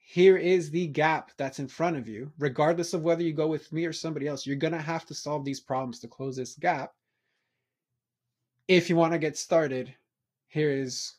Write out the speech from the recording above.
Here is the gap that's in front of you, regardless of whether you go with me or somebody else. You're going to have to solve these problems to close this gap. If you want to get started, here is